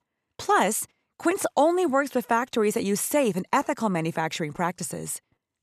Plus, Quince only works with factories that use safe and ethical manufacturing practices.